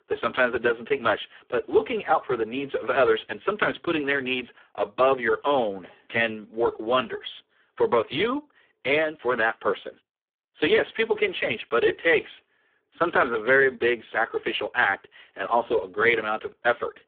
Sometimes it doesn't take much, but looking out for the needs of others and sometimes putting their needs above your own can work wonders for both you and for that person. So, yes, people can change, but it takes sometimes a very big sacrificial act and also a great amount of effort.